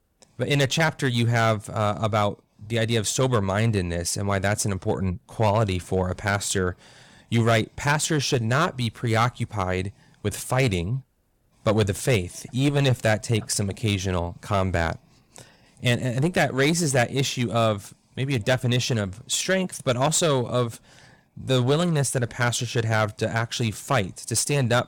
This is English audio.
but in a chapter you have uh, about the idea of sober mindedness and why that's an important quality for a pastor. You write, Pastors should not be preoccupied with fighting, but with the faith, even if that takes some occasional combat. And I think that raises that issue of maybe a definition of strength, but also of the willingness that a pastor should have to actually fight, to stand up